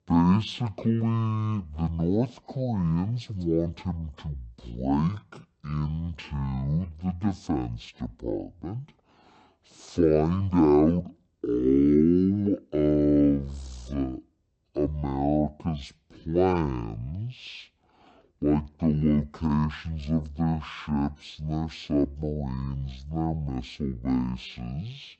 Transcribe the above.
basically the north koreans want him to break into the defense department find out all of america's plans like the locations of their ships and their submarines and their missile bases